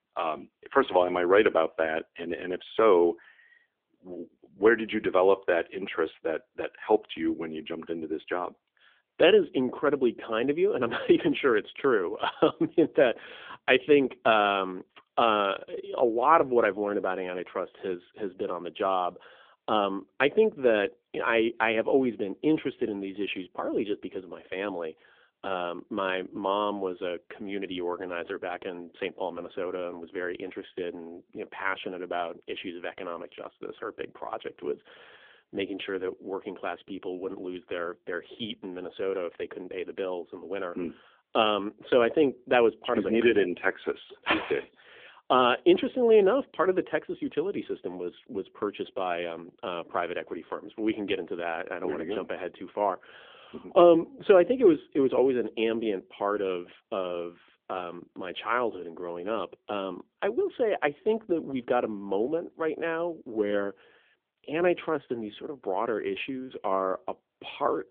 Um, first of all, am I right about that? And, and if so, where did you develop that interest that, that helped you when you jumped into this job? That is incredibly kind of you. And I'm not even sure it's true um, in that I think um, uh, a lot of what I've learned about antitrust has has been on the job. Um, I think that you know, I, I have always been interested in these issues, partly just because of my family. Um, my mom was a community organizer back in St. Paul, Minnesota, and was very interested and you know, passionate about issues of economic justice. Her big project was... Making sure that working class people wouldn't lose their their heat in Minnesota if they couldn't pay the bills in the winter, hmm. um, so I think that was part She's of it. Needed co- in Texas these days. uh, interestingly enough, part of the Texas utility system was was purchased by um, uh, private equity firms. But we can get into that. I don't want to jump ahead too far. Mm-hmm. Um, so I think it was it was always an ambient part of of um, my childhood and growing up. Um, I will say I think that we've got a moment right now where. Antitrust and these sort of broader issues are a part